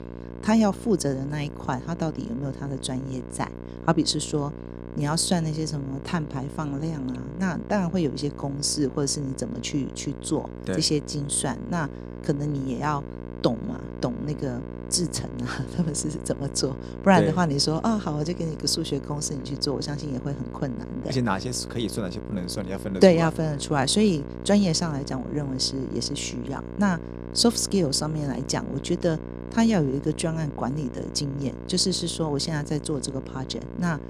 他要负责的那一块，他到底有没有他的专业在？好比是说，你要算那些什么碳排放量啊，那当然会有一些公式，或者是你怎么去去做这些精算，那可能你也要懂嘛，懂那个制成啊，他们是怎么做？不然的话，你说啊，好，我就给你一个数学公式，你去做，我相信也会很困难的。而且哪些可以算，哪些不能算，你要分的对，要分得出来。所以专业上来讲，我认为是也是需要。那 soft skill 上面来讲，我觉得。他要有一个专案管理的经验，就是是说，我现在在做这个 project，那